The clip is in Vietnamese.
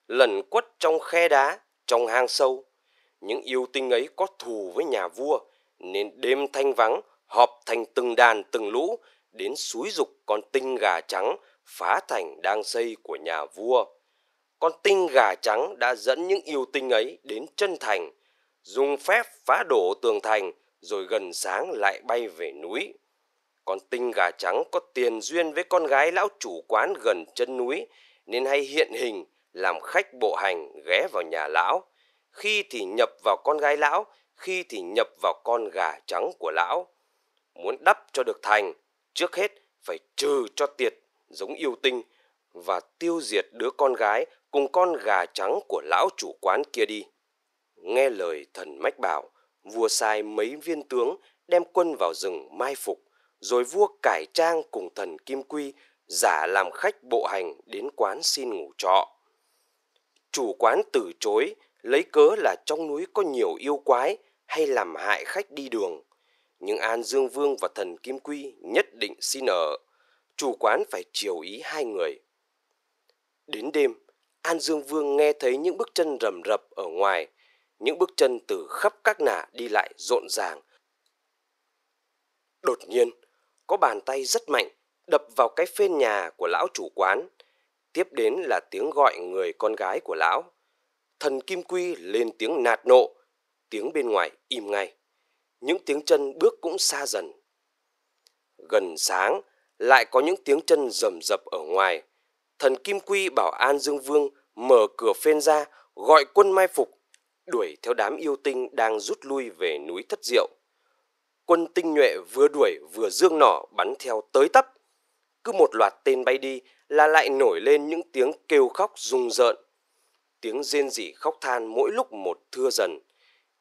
lẩn quất trong khe đá, trong hang sâu. Những yêu tinh ấy có thù với nhà vua, nên đêm thanh vắng, họp thành từng đàn từng lũ, đến suối dục con tinh gà trắng phá thành đang xây của nhà vua. Con tinh gà trắng đã dẫn những yêu tinh ấy đến chân thành, dùng phép phá đổ tường thành rồi gần sáng lại bay về núi. Con tinh gà trắng có tiền duyên với con gái lão chủ quán gần chân núi nên hay hiện hình làm khách bộ hành ghé vào nhà lão. Khi thì nhập vào con gái lão, khi thì nhập vào con gà trắng của lão. Muốn đắp cho được thành, trước hết phải trừ cho tiệt giống yêu tinh và tiêu diệt đứa con gái cùng con gà trắng của lão chủ quán kia đi nghe lời thần mách bảo vua sai mấy viên tướng đem quân vào rừng mai phục rồi vua cải trang cùng thần kim quy giả làm khách bộ hành đến quán xin ngủ trọ chủ quán từ chối lấy cớ là trong núi có nhiều yêu quái hay làm hại khách đi đường nhưng An Dương Vương và thần Kim Quy nhất định xin ở. Chủ quán phải chiều ý hai người. Đến đêm, An Dương Vương nghe thấy những bước chân rầm rập ở ngoài, những bước chân từ khắp các nạ đi lại rộn ràng. Đột nhiên, có bàn tay rất mạnh đập vào cái phên nhà của lão chủ quán. Tiếp đến là tiếng gọi người con gái của lão. Thần Kim Quy lên tiếng nạt nộ, tiếng bên ngoài im ngay những tiếng chân bước cũng xa dần. Gần sáng, lại có những tiếng chân rầm rập ở ngoài. Thần Kim Quy bảo An Dương Vương mở cửa phên ra, gọi quân mai phục, đuổi theo đám yêu tinh đang rút lui về núi Thất Diệu. Quân tinh nhuệ vừa đuổi vừa dương nỏ bắn theo tới tấp. Cứ một loạt tên bay đi là lại nổi lên những tiếng kêu khóc rùng rợn. Tiếng rên rỉ khóc than mỗi lúc một thưa dần.